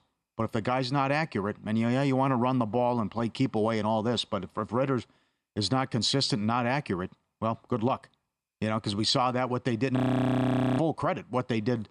but if the guy's not accurate, and you, yeah, you want to run the ball and play keep away and all this, but if, if Ritter's is not consistent, and not accurate, well, good luck. You know, because we saw that what they did. Now full credit what they did